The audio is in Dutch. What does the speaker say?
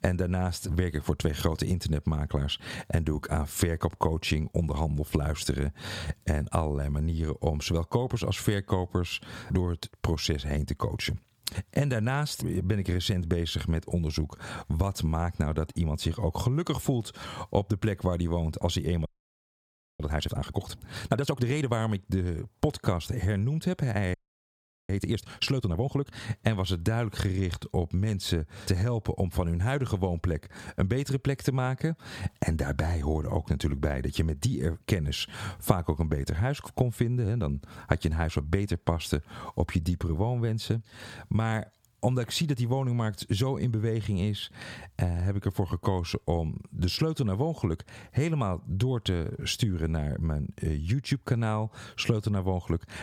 En daarnaast werk ik voor twee grote internetmakelaars. En doe ik aan verkoopcoaching, onderhandel fluisteren. En allerlei manieren om zowel kopers als verkopers door het proces heen te coachen. En daarnaast ben ik recent bezig met onderzoek. Wat maakt nou dat iemand zich ook gelukkig voelt op de plek waar hij woont als hij eenmaal dat huis heeft aangekocht? Nou, dat is ook de reden waarom ik de podcast hernoemd heb. Hij heette eerst 'Sleutel naar woongeluk' en was het duidelijk gericht op mensen te helpen om van hun huidige woonplek een betere plek te maken. En daarbij hoorde ook natuurlijk bij dat je met die kennis vaak ook een beter huis kon vinden. Dan had je een huis wat beter paste op je diepere woonwensen. Maar omdat ik zie dat die woningmarkt zo in beweging is. Uh, heb ik ervoor gekozen om de sleutel naar woongeluk helemaal door te sturen naar mijn YouTube kanaal sleutel naar woongeluk.